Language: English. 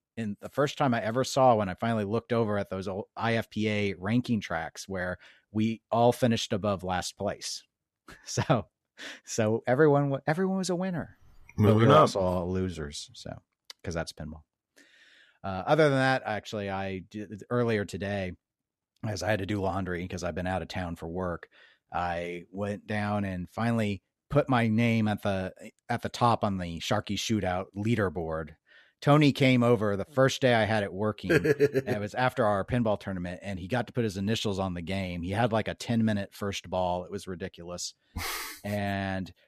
in the first time i ever saw when i finally looked over at those old IFPA ranking tracks where we all finished above last place so so everyone everyone was a winner but we're really all losers so cuz that's pinball uh, other than that actually i did, earlier today as i had to do laundry because i've been out of town for work i went down and finally put my name at the, at the top on the sharky shootout leaderboard tony came over the first day i had it working it was after our pinball tournament and he got to put his initials on the game he had like a 10 minute first ball it was ridiculous and